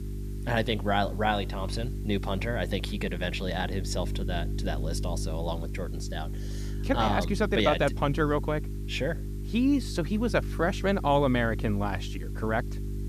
and i think riley, riley thompson new punter i think he could eventually add himself to that to that list also along with jordan stout can um, i ask you something yeah, about that d- punter real quick sure He's so he was a freshman all american last year correct